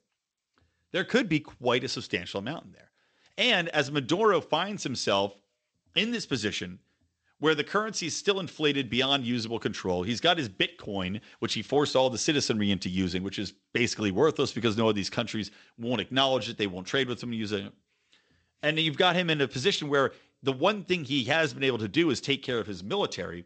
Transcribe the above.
There could be quite a substantial amount in there. And as Maduro finds himself in this position where the currency is still inflated beyond usable control, he's got his Bitcoin, which he forced all the citizenry into using, which is basically worthless because no of these countries won't acknowledge it, they won't trade with them using it. And you've got him in a position where the one thing he has been able to do is take care of his military.